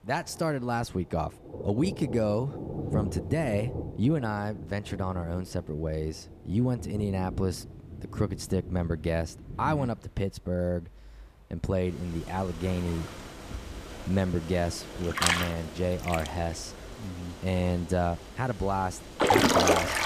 that started last week off. A week ago from today, you and I ventured on our own separate ways. You went to Indianapolis, the Crooked Stick member guest. I mm-hmm. went up to Pittsburgh and played in the Allegheny member guest with my man, J.R. Hess, mm-hmm. and uh, had a blast. Had a blast.